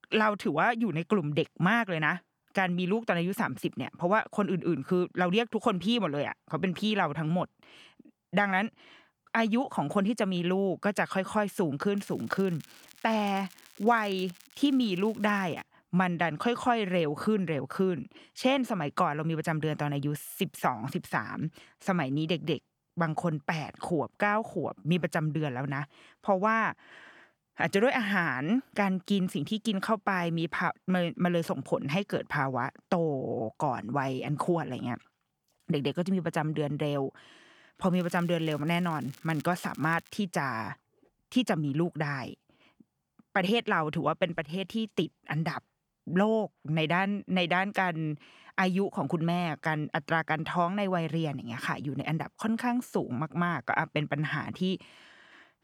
้ยเราถือว่าอยู่ในกลุ่มเด็กมากเลยนะการมีลูกตอนอายุ30ิเนี่ยเพราะว่าคนอื่นๆคือเราเรียกทุกคนพี่หมดเลยอ่ะเขาเป็นพี่เราทั้งหมดดังนั้นอายุของคนที่จะมีลูกก็จะค่อยๆสูงขึ้นสูงขึ้นแต่วัยที่มีลูกได้อ่ะมันดันค่อยๆเร็วขึ้นเร็วขึ้นเช่นสมัยก่อนเรามีประจำเดือนตอนอายุสิบสองสิบสามสมัยนี้เด็กๆบางคนแปดขวบเก้าขวบมีประจำเดือนแล้วนะเพราะว่าอาจจะด้วยอาหารการกินสิ่งที่กินเข้าไปม,มีมาเลยส่งผลให้เกิดภาวะโตก่อนวัยอันควรอะไรเงี้ยเด็กๆก็จะมีประจำเดือนเร็วพอมีประจำเดือนเร็วแน่นอนมันก็สามารถที่จะที่จะมีลูกได้ประเทศเราถือว่าเป็นประเทศที่ติดอันดับโลกในด้านในด้านการอายุของคุณแม่การอัตราการท้องในวัยเรียนอย่างเงี้ยค่ะอยู่ในอันดับค่อนข้างสูงมากๆก็เป็นปัญหาที